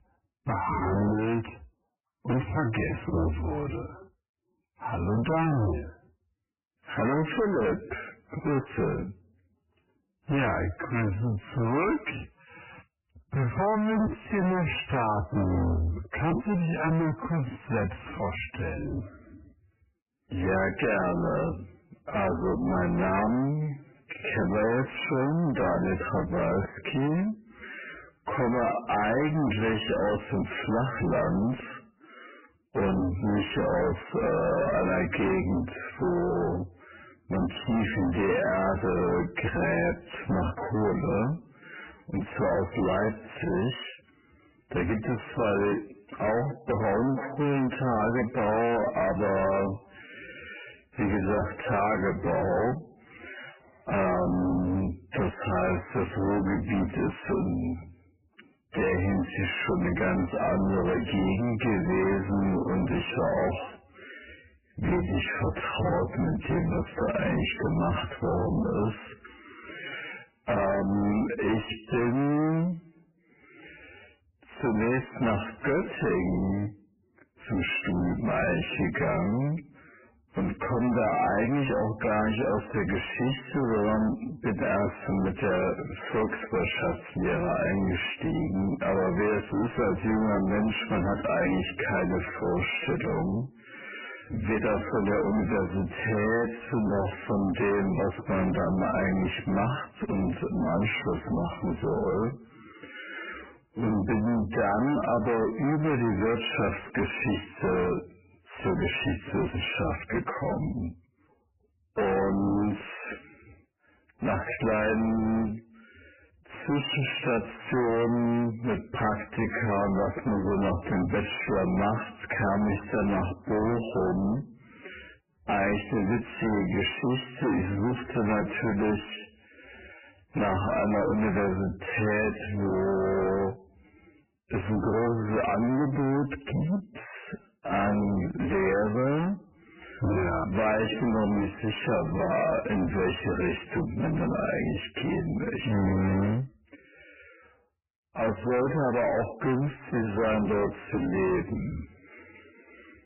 behandelt und vergessen wurde. Hallo Daniel. Hallo Philipp. Grüße. Ja, ich Grüße zurück. Bevor wir ins Thema starten, kannst du dich einmal kurz selbst vorstellen? Ja, gerne. Also, mein Name kennen wir jetzt schon, Daniel Trabalski. Komme eigentlich aus dem Flachland und nicht aus äh, einer Gegend, wo man tief in die Erde gräbt nach Kohle. Und zwar aus Leipzig. Da gibt es zwar auch Braunkohlentagebau, aber wie gesagt, Tagebau. Ähm, das heißt, das Ruhrgebiet ist in der Hinsicht schon eine ganz andere Gegend gewesen und ich war auch Wenig vertraut mit dem, was da eigentlich gemacht worden ist. Ähm, ich bin zunächst nach Göttingen zum Studium eigentlich gegangen und komme da eigentlich auch gar nicht aus der Geschichte, sondern bin erst mal mit der Volkswirtschaftslehre eingestiegen. Aber wer es ist als junger Mensch, man hat eigentlich keine Vorstellung. Weder von der Universität noch von dem, was man da mal eigentlich macht und im Anschluss machen soll. Und bin dann aber über die Wirtschaftsgeschichte zur Geschichtswissenschaft gekommen und nach kleinen Zwischenstationen mit Praktika und was man so nach dem Bachelor macht, kam ich dann nach Bochum. Eigentlich eine witzige Geschichte. Ich suchte natürlich nach einer Universität, wo es ein großes Angebot gibt an Lehre, ja. weil ich mir noch nicht sicher war, in welche Richtung man dann eigentlich gehen möchte. Mhm. Es sollte aber auch günstig sein, dort zu leben.